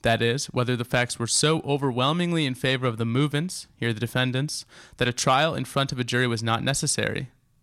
that is whether the facts were so overwhelmingly in favor of the movants here the defendants that a trial in front of a jury was not necessary